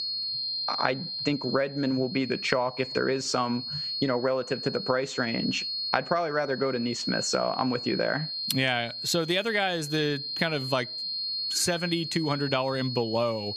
I think Redmond will be the chalk if there is some, you know, relative to the price range. I'd probably rather go to Neesmith. So I'm with you there. Yeah. So the other guy is the kind of like $7,200 and below.